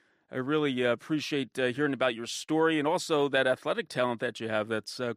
I really appreciate uh, hearing about your story and also that athletic talent that you have. That's